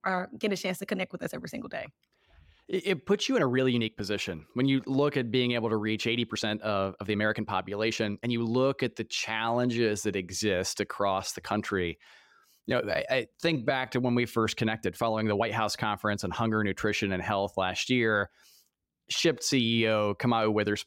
are getting a chance to connect with us every single day. It, it puts you in a really unique position. When you look at being able to reach eighty percent of of the American population, and you look at the challenges that exist across the country, you know I, I think back to when we first connected, following the White House conference on Hunger, Nutrition, and Health last year. Shipped CEO Kamau